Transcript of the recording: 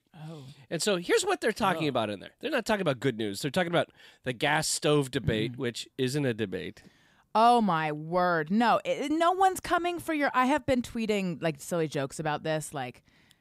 Oh. and so here's what they're talking Whoa. about in there. They're not talking about good news. They're talking about the gas stove debate, mm. which isn't a debate. Oh my word! No, it, no one's coming for your. I have been tweeting like silly jokes about this, like